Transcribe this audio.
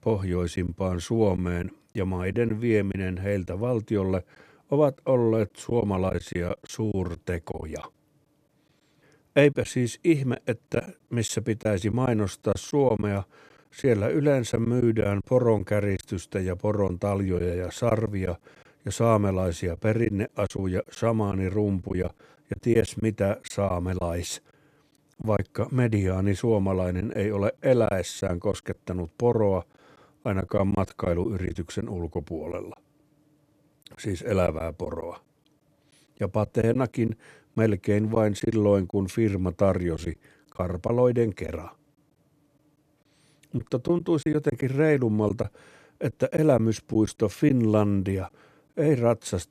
pohjoisimpaan Suomeen ja maiden vieminen heiltä valtiolle ovat olleet suomalaisia suurtekoja. Eipä siis ihme, että missä pitäisi mainostaa Suomea, siellä yleensä myydään poronkäristystä ja poron taljoja ja sarvia, ja saamelaisia perinneasuja, samaanirumpuja ja ties mitä saamelais. Vaikka mediaani suomalainen ei ole eläessään koskettanut poroa, ainakaan matkailuyrityksen ulkopuolella. Siis elävää poroa. Ja pateenakin melkein vain silloin, kun firma tarjosi karpaloiden kera. Mutta tuntuisi jotenkin reilummalta, että elämyspuisto Finlandia ei